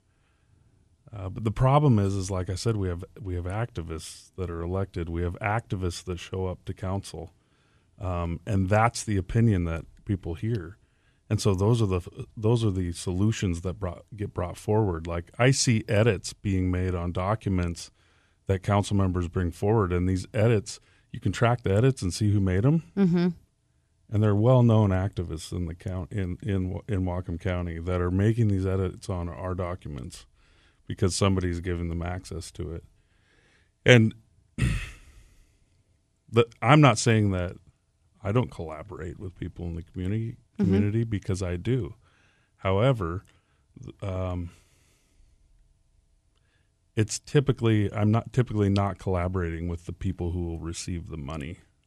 but the problem is, is like I said, we have we have activists that are elected, we have activists that show up to council, um, and that's the opinion that people hear. And so those are the those are the solutions that get brought forward. Like I see edits being made on documents that council members bring forward, and these edits you can track the edits and see who made them, Mm -hmm. and they're well known activists in the count in in in Wakam County that are making these edits on our documents because somebody's giving them access to it, and the I'm not saying that. I don't collaborate with people in the community, community mm-hmm. because I do. However, um, it's typically, I'm not typically not collaborating with the people who will receive the money